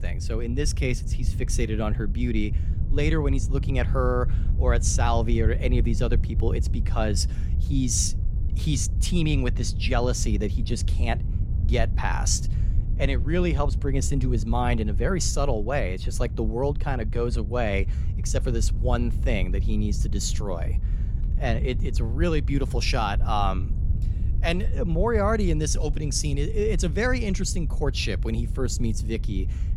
So in this case, it's, he's fixated on her beauty later when he's looking at her or at salvi or any of these other people it's because he's he's teeming with this jealousy that he just can't get past and it really helps bring us into his mind in a very subtle way it's just like the world kind of goes away except for this one thing that he needs to destroy and it, it's a really beautiful shot um, and Moriarty in this opening scene, it's a very interesting courtship when he first meets Vicky,